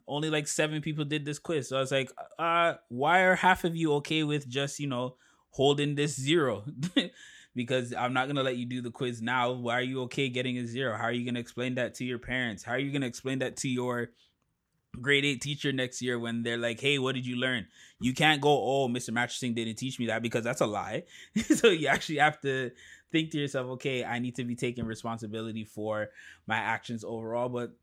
only like seven people did this quiz. So I was like, uh, why are half of you okay with just, you know, holding this zero? because I'm not gonna let you do the quiz now. Why are you okay getting a zero? How are you gonna explain that to your parents? How are you gonna explain that to your grade eight teacher next year when they're like, hey, what did you learn? You can't go, oh, Mr. Mattressing didn't teach me that because that's a lie. so you actually have to think to yourself okay i need to be taking responsibility for my actions overall but